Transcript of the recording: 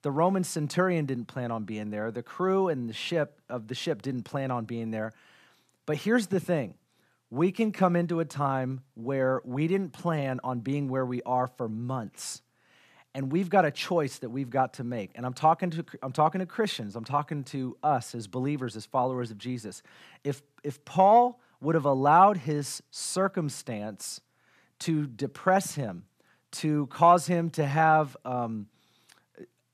The Roman centurion didn't plan on being there. The crew and the ship of the ship didn't plan on being there. But here's the thing we can come into a time where we didn't plan on being where we are for months. And we've got a choice that we've got to make. And I'm talking to, I'm talking to Christians, I'm talking to us as believers, as followers of Jesus. If, if Paul would have allowed his circumstance to depress him, to cause him to have um,